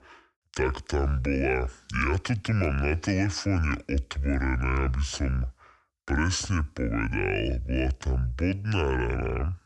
tak tam bola, ja to tu mám na telefóne otvorené, aby som presne povedal, bola tam bodná rana,